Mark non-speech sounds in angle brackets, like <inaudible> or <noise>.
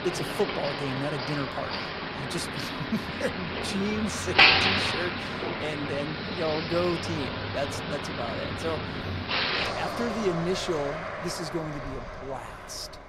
It's a football game, not a dinner party. You just <laughs> wear jeans and a t shirt and, and y'all go team. That's, that's about it. So, after the initial, this is going to be a blast.